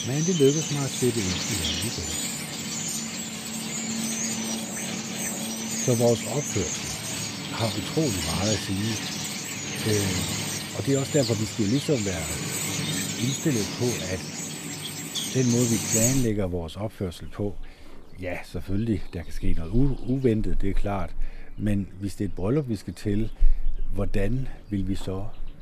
men det lykkedes mig at slippe ind i landet igen. Så vores opførsel har utrolig meget at sige, øh, og det er også derfor, vi skal jo ligesom være indstillet på, at den måde, vi planlægger vores opførsel på, ja, selvfølgelig, der kan ske noget u- uventet, det er klart, men hvis det er et bryllup, vi skal til, Hvordan vil vi så